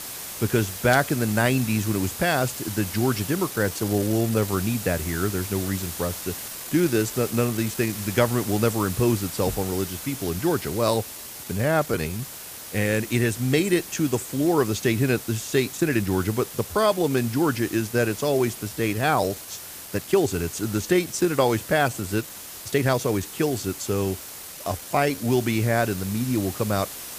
Because back in the '90s, when it was passed, the Georgia Democrats said, "Well, we'll never need that here. There's no reason for us to do this. None of these things. The government will never impose itself on religious people in Georgia." Well, it's been happening, and it has made it to the floor of the state, the state senate in Georgia. But the problem in Georgia is that it's always the state house that kills it. It's the state senate always passes it. The state house always kills it. So a fight will be had, and the media will come out.